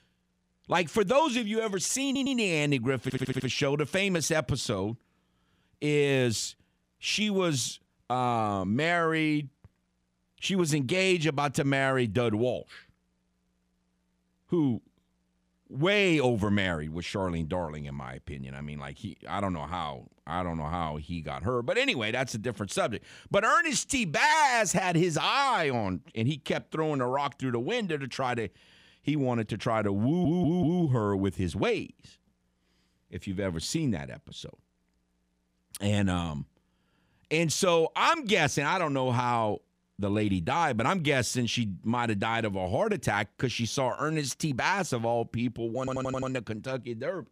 Like for those of you ever seen the Andy Griffith Show, the famous episode is she was uh, married she was engaged about to marry dud walsh who way overmarried with charlene darling in my opinion i mean like he i don't know how i don't know how he got her but anyway that's a different subject but ernest t bass had his eye on and he kept throwing a rock through the window to try to he wanted to try to woo her with his ways if you've ever seen that episode and um and so i'm guessing i don't know how the lady died, but I'm guessing she might have died of a heart attack because she saw Ernest T. Bass, of all people, won the Kentucky